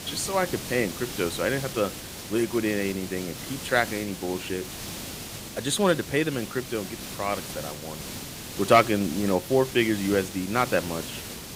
just so i could pay in crypto so i didn't have to liquidate anything and keep track of any bullshit i just wanted to pay them in crypto and get the products that i wanted we're talking you know four figures usd not that much